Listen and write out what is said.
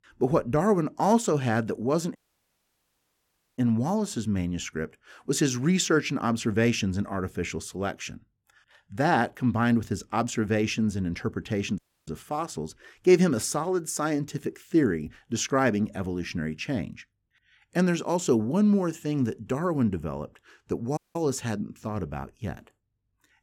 But what Darwin also had that wasn't in Wallace's manuscript was his research and observations in artificial selection. That, combined with his observations and interpretations of fossils, gave him a solid scientific theory describing evolutionary change. And there's also one more thing that Darwin developed that Wallace hadn't thought about yet.